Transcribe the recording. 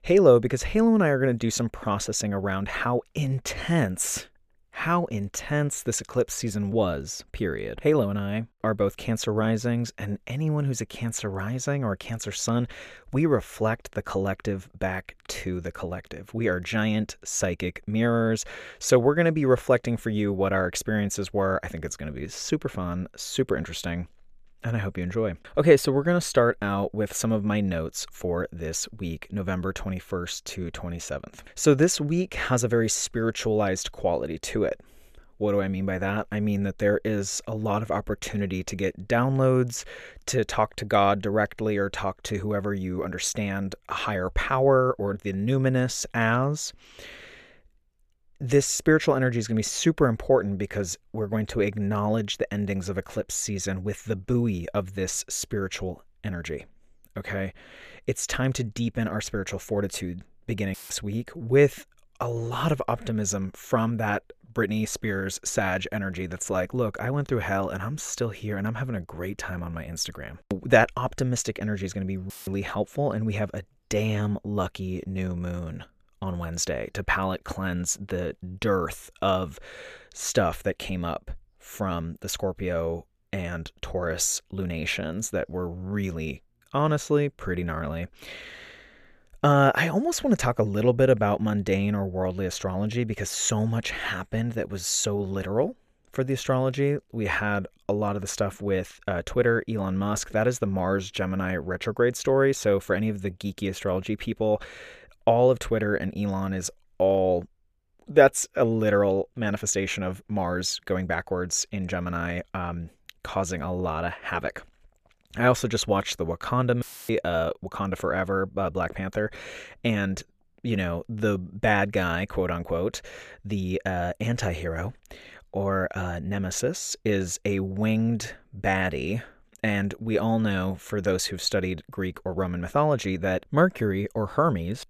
Halo because Halo and I are going to do some processing around how intense how intense this eclipse season was period Halo and I are both Cancer risings and anyone who's a Cancer rising or a Cancer sun we reflect the collective back to the collective we are giant psychic mirrors so we're going to be reflecting for you what our experiences were I think it's going to be super fun super interesting and I hope you enjoy. Okay, so we're going to start out with some of my notes for this week, November 21st to 27th. So this week has a very spiritualized quality to it. What do I mean by that? I mean that there is a lot of opportunity to get downloads to talk to God directly or talk to whoever you understand a higher power or the numinous as. This spiritual energy is going to be super important because we're going to acknowledge the endings of eclipse season with the buoy of this spiritual energy. Okay. It's time to deepen our spiritual fortitude beginning this week with a lot of optimism from that Britney Spears Sag energy that's like, look, I went through hell and I'm still here and I'm having a great time on my Instagram. That optimistic energy is going to be really helpful. And we have a damn lucky new moon. On Wednesday, to palette cleanse the dearth of stuff that came up from the Scorpio and Taurus lunations that were really, honestly, pretty gnarly. Uh, I almost want to talk a little bit about mundane or worldly astrology because so much happened that was so literal for the astrology. We had a lot of the stuff with uh, Twitter, Elon Musk. That is the Mars Gemini retrograde story. So, for any of the geeky astrology people, all of Twitter and Elon is all—that's a literal manifestation of Mars going backwards in Gemini, um, causing a lot of havoc. I also just watched the Wakanda movie, uh, Wakanda Forever, by Black Panther, and you know the bad guy, quote unquote, the uh, antihero or uh, nemesis is a winged baddie. And we all know, for those who've studied Greek or Roman mythology, that Mercury or Hermes